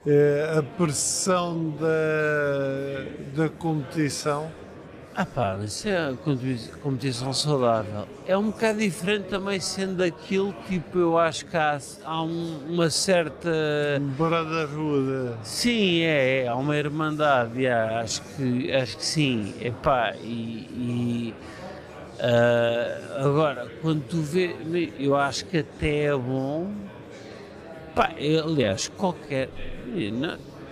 eh, a pressão da, da competição? Ah pá, isso é uma competição saudável. É um bocado diferente também sendo daquilo, tipo, eu acho que há, há uma certa. Um de ruda. Sim, é, há é, é, uma irmandade, já, acho, que, acho que sim. E, pá e. e uh, agora, quando tu vês. Eu acho que até é bom. Pá, eu, aliás, qualquer. Não,